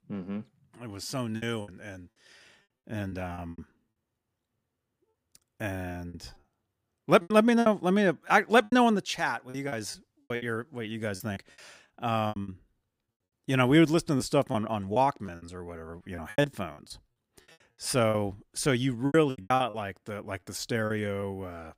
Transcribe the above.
It was so new and, and, and, um, and let, let me know, let me, let me know in the chat what you guys, what you what you guys think. Um, you know, we would listen to stuff on, on Walkmans or whatever, you know, headphones. So, so you really got like the, like the stereo, uh,